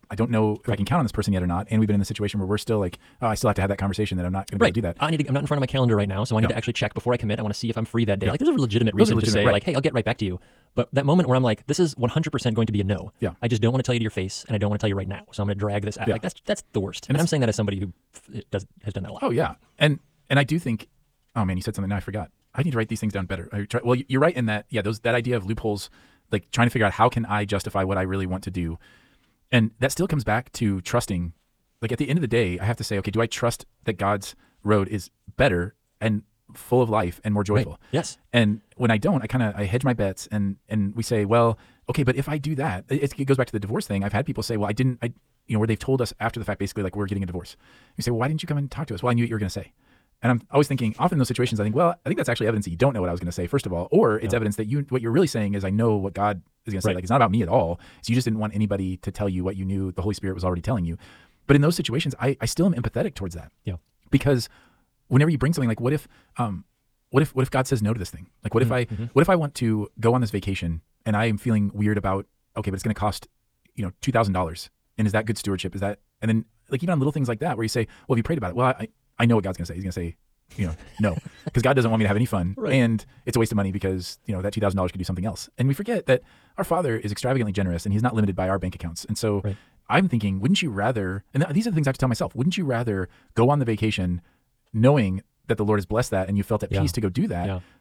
I don't know if right. I can count on this person yet or not." And we've been in the situation where we're still like Oh, I still have to have that conversation that I'm not going to be right. able to do that. I need to I'm not in front of my calendar right now, so I need yeah. to actually check before I commit. I want to see if I'm free that day. Yeah. Like there's a legitimate reason legitimate, to say right. like hey, I'll get right back to you. But that moment where I'm like this is 100% going to be a no. Yeah. I just don't want to tell you to your face and I don't want to tell you right now. So I'm going to drag this out. Yeah. Like that's that's the worst. And, and I'm saying that as somebody who does has done that a lot. Oh yeah. And and I do think oh man you said something now i forgot i need to write these things down better i try well you, you're right in that yeah those that idea of loopholes like trying to figure out how can i justify what i really want to do and that still comes back to trusting like at the end of the day i have to say okay do i trust that god's road is better and full of life and more joyful right. yes and when i don't i kind of i hedge my bets and and we say well okay but if i do that it, it goes back to the divorce thing i've had people say well i didn't i you know where they've told us after the fact basically like we're getting a divorce we say well why didn't you come and talk to us well i knew what you were going to say and i'm always thinking often in those situations i think well i think that's actually evidence that you don't know what i was going to say first of all or it's yeah. evidence that you what you're really saying is i know what god is going to say right. like it's not about me at all so you just didn't want anybody to tell you what you knew the holy spirit was already telling you but in those situations i i still am empathetic towards that yeah because whenever you bring something like what if um what if what if god says no to this thing like what mm-hmm. if i mm-hmm. what if i want to go on this vacation and i am feeling weird about okay but it's going to cost you know $2000 and is that good stewardship is that and then like even on little things like that where you say well have you prayed about it well i i, I know what god's going to say he's going to say you know no because god doesn't want me to have any fun right. and it's a waste of money because you know that $2000 could do something else and we forget that our father is extravagantly generous and he's not limited by our bank accounts and so right. i'm thinking wouldn't you rather and th- these are the things i have to tell myself wouldn't you rather Go on the vacation knowing that the Lord has blessed that and you felt at yeah. peace to go do that.